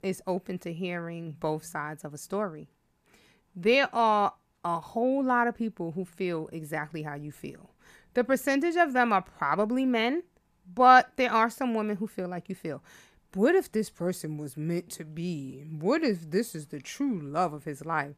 is open to hearing both sides of a story. There are a whole lot of people who feel exactly how you feel. The percentage of them are probably men, but there are some women who feel like you feel. What if this person was meant to be? What if this is the true love of his life?